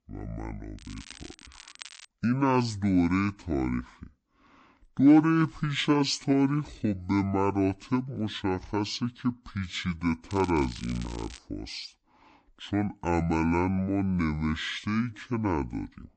و منابع تاریخی این از دوره تاریخی دوره پیش از تاریخ خب به مراتب مشخصه که پیچیده تر از این حرف است. چون عملا ما نوشته ای که